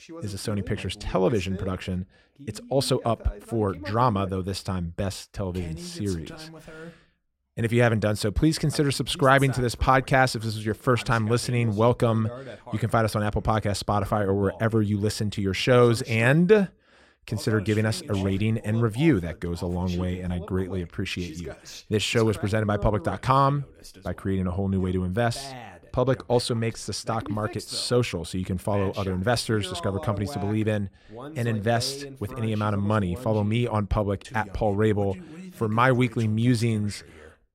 is a Sony Pictures television production. It's also up for drama, though this time Best Television Series. And if you haven't done so, please consider subscribing to this podcast. If this is your first time listening, welcome. You can find us on Apple Podcasts, Spotify, or wherever you listen to your shows. And. Consider giving us a rating and review that goes a long way, and I greatly appreciate you. This show was presented by public.com by creating a whole new way to invest. Public also makes the stock market social, so you can follow other investors, discover companies to believe in, and invest with any amount of money. Follow me on public at Paul Rabel for my weekly musings